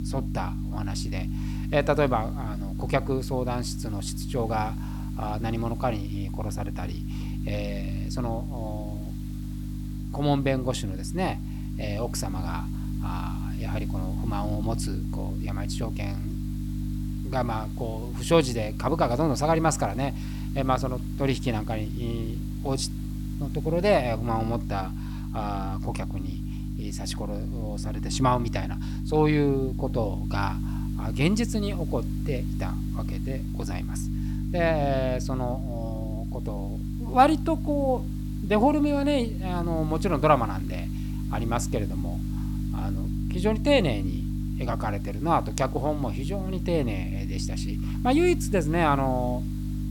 沿ったお話で例えば顧客相談室の室長が何者かに殺されたりその顧問弁護士のです、ね、奥様がやはりこの不満を持つ山一証券が不祥事で株価がどんどん下がりますからねその取引なんかに応じのところで不満を持った顧客に。差し殺されてしまうみたいなそういうことが現実に起こっていたわけでございます。で、そのこと割とこうデフォルメはねあのもちろんドラマなんでありますけれどもあの非常に丁寧に描かれてるなあと脚本も非常に丁寧でしたし、まあ、唯一ですねあの